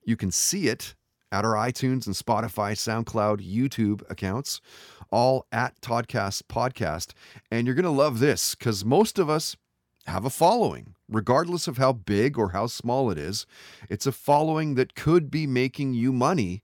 you can see it at our iTunes and Spotify, SoundCloud, YouTube accounts, all at Toddcast Podcast. And you're going to love this because most of us have a following, regardless of how big or how small it is. It's a following that could be making you money